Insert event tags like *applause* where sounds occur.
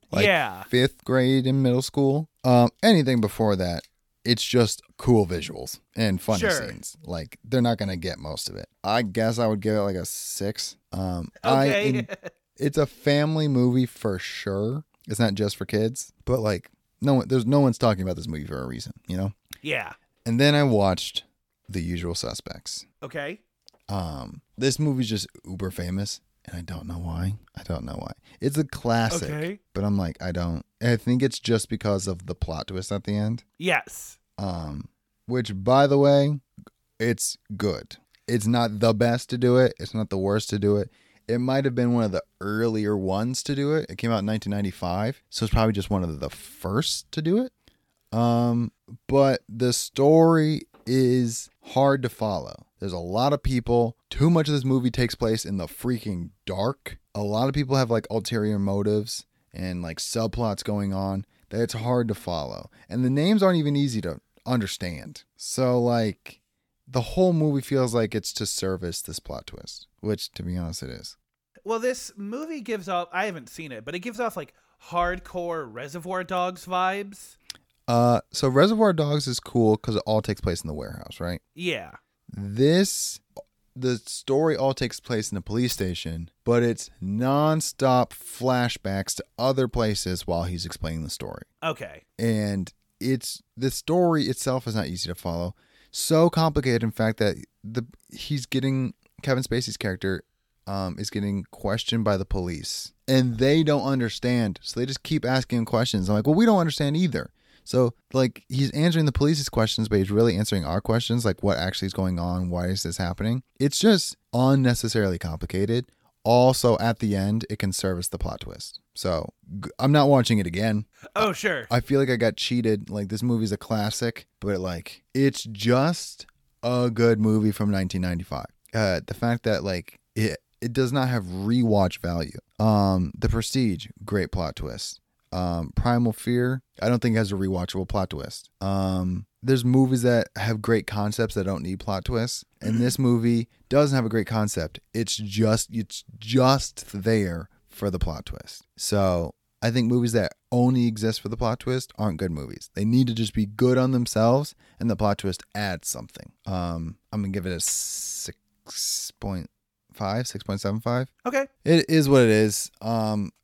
like yeah. fifth grade in middle school. Um, anything before that, it's just cool visuals and funny sure. scenes. Like they're not going to get most of it. I guess I would give it like a six. Um, okay. I in- *laughs* It's a family movie for sure. It's not just for kids, but like no, one, there's no one's talking about this movie for a reason, you know? Yeah. And then I watched The Usual Suspects. Okay. Um, this movie's just uber famous, and I don't know why. I don't know why. It's a classic, okay. but I'm like, I don't. And I think it's just because of the plot twist at the end. Yes. Um, which by the way, it's good. It's not the best to do it. It's not the worst to do it. It might have been one of the earlier ones to do it. It came out in 1995. So it's probably just one of the first to do it. Um, but the story is hard to follow. There's a lot of people. Too much of this movie takes place in the freaking dark. A lot of people have like ulterior motives and like subplots going on that it's hard to follow. And the names aren't even easy to understand. So, like. The whole movie feels like it's to service this plot twist, which to be honest it is. Well, this movie gives off I haven't seen it, but it gives off like hardcore Reservoir Dogs vibes. Uh, so Reservoir Dogs is cool because it all takes place in the warehouse, right? Yeah. This the story all takes place in the police station, but it's non-stop flashbacks to other places while he's explaining the story. Okay. And it's the story itself is not easy to follow. So complicated, in fact, that the he's getting Kevin Spacey's character um, is getting questioned by the police, and they don't understand. So they just keep asking him questions. I'm like, well, we don't understand either. So like, he's answering the police's questions, but he's really answering our questions, like what actually is going on, why is this happening? It's just unnecessarily complicated. Also, at the end, it can service the plot twist so i'm not watching it again oh sure i feel like i got cheated like this movie's a classic but like it's just a good movie from 1995 uh, the fact that like it, it does not have rewatch value um, the prestige great plot twist um, primal fear i don't think it has a rewatchable plot twist um, there's movies that have great concepts that don't need plot twists and this movie doesn't have a great concept it's just it's just there for the plot twist so i think movies that only exist for the plot twist aren't good movies they need to just be good on themselves and the plot twist adds something um i'm gonna give it a 6.5 6.75 okay it is what it is